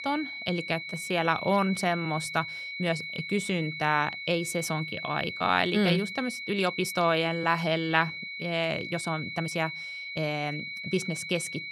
on. Eli että siellä on semmoista myös kysyntää ei-sesonkiaikaa, eli mm. just tämmöiset yliopistojen lähellä. Ee, jos on tämmöisiä e,